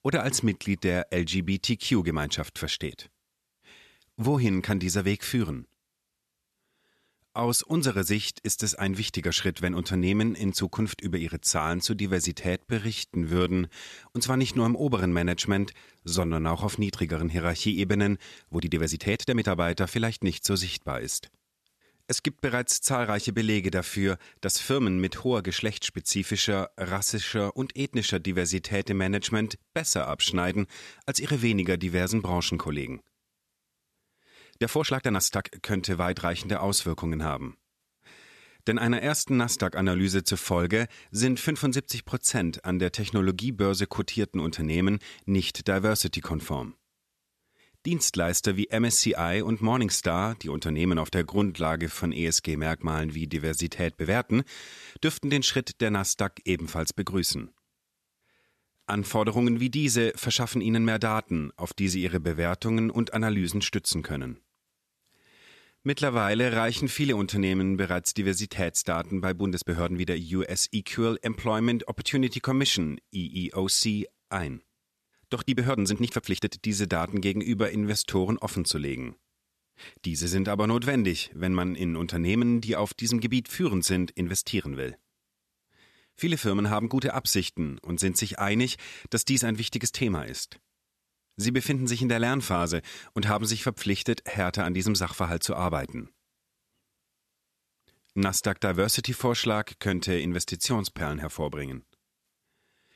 oder als Mitglied der LGBTQ Gemeinschaft versteht. Wohin kann dieser Weg führen? Aus unserer Sicht ist es ein wichtiger Schritt, wenn Unternehmen in Zukunft über ihre Zahlen zur Diversität berichten würden, und zwar nicht nur im oberen Management, sondern auch auf niedrigeren Hierarchieebenen, wo die Diversität der Mitarbeiter vielleicht nicht so sichtbar ist. Es gibt bereits zahlreiche Belege dafür, dass Firmen mit hoher geschlechtsspezifischer, rassischer und ethnischer Diversität im Management besser abschneiden als ihre weniger diversen Branchenkollegen. Der Vorschlag der Nasdaq könnte weitreichende Auswirkungen haben. Denn einer ersten Nasdaq-Analyse zufolge sind 75 Prozent an der Technologiebörse kotierten Unternehmen nicht diversity Dienstleister wie MSCI und Morningstar, die Unternehmen auf der Grundlage von ESG-Merkmalen wie Diversität bewerten, dürften den Schritt der Nasdaq ebenfalls begrüßen. Anforderungen wie diese verschaffen ihnen mehr Daten, auf die sie ihre Bewertungen und Analysen stützen können. Mittlerweile reichen viele Unternehmen bereits Diversitätsdaten bei Bundesbehörden wie der US Equal Employment Opportunity Commission, EEOC, ein. Doch die Behörden sind nicht verpflichtet, diese Daten gegenüber Investoren offenzulegen. Diese sind aber notwendig, wenn man in Unternehmen, die auf diesem Gebiet führend sind, investieren will. Viele Firmen haben gute Absichten und sind sich einig, dass dies ein wichtiges Thema ist. Sie befinden sich in der Lernphase und haben sich verpflichtet, härter an diesem Sachverhalt zu arbeiten. Nasdaq Diversity Vorschlag könnte Investitionsperlen hervorbringen.